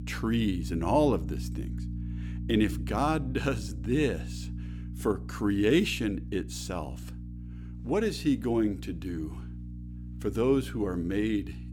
trees and all of these things. And if God does this for creation itself, what is he going to do for those who are made?